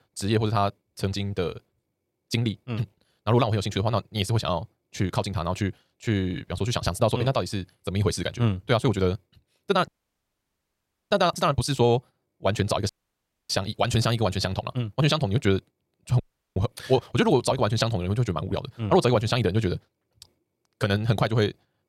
职业，或者是他曾经的经历，嗯，然后如果让我很有兴趣的话，那你也是会想要去靠近他，然后去去，比方说去想想知道说，哎、嗯欸，那到底是怎么一回事？的感觉，嗯，对啊，所以我觉得，这当然，但当然，这当然不是说完全找一个相异，完全相异跟完全相同了，嗯，完全相同，你会觉得。就我我我觉得，如果找一个完全相同的人，我就会觉得蛮无聊的。嗯、啊，而如果找一个完全相异的人，就觉得可能很快就会